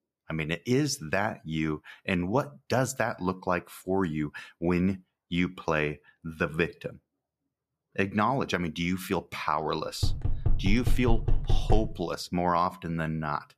I mean, is that you? And what does that look like for you when you play the victim? Acknowledge. I mean, do you feel powerless? Do you feel hopeless more often than not?